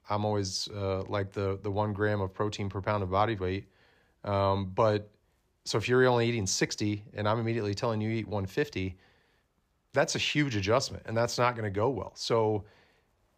I'm always uh, like the, the one gram of protein per pound of body weight. Um, but so if you're only eating 60 and I'm immediately telling you eat 150, that's a huge adjustment and that's not going to go well. So